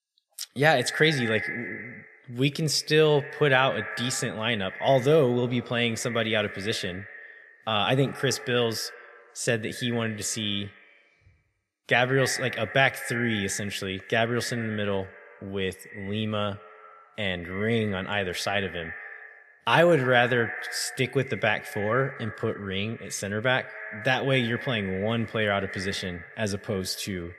yeah it's crazy. Like w- we can still put out a decent lineup, although we'll be playing somebody out of position. Uh, I think Chris Bills said that he wanted to see Gabriels like a back three, essentially Gabrielson in the middle with Lima and Ring on either side of him. I would rather stick with the back four and put Ring at center back. That way, you're playing one player out of position as opposed to